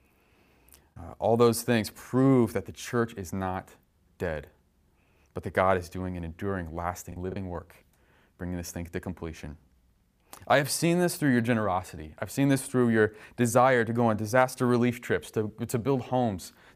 uh, all those things prove that the church is not dead, but that God is doing an enduring, lasting, living work, bringing this thing to completion. I have seen this through your generosity. I've seen this through your desire to go on disaster relief trips, to, to build homes